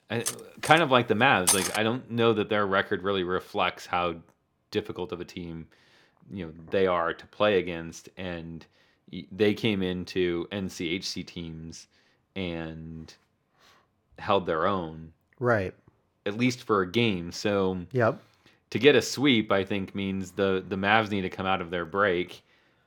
Kind of like the Mavs. Like I don't know that their record really reflects how difficult of a team you know they are to play against. And they came into NCHC teams and held their own. Right. At least for a game. So. Yep. To get a sweep, I think means the the Mavs need to come out of their break